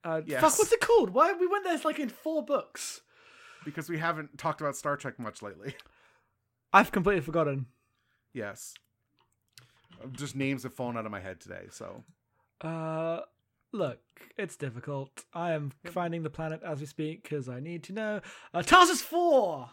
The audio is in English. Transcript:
uh yes. fuck, what's it called why we went there's like in four books because we haven't talked about star trek much lately i've completely forgotten yes just names have fallen out of my head today so uh look it's difficult i am yep. finding the planet as we speak because i need to know uh tarsus four